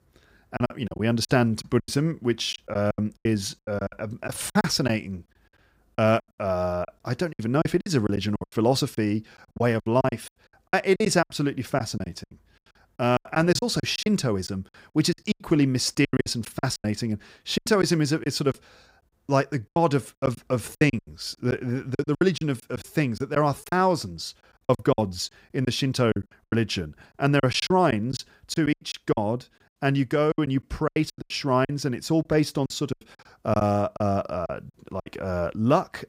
and you know we understand buddhism which um, is uh, a fascinating uh uh i don't even know if it is a religion or a philosophy way of life it is absolutely fascinating uh and there's also shintoism which is equally mysterious and fascinating and shintoism is, a, is sort of like the god of of of things the, the the religion of of things that there are thousands of gods in the shinto religion and there are shrines to each god and you go and you pray to the shrines and it's all based on sort of uh uh, uh like uh luck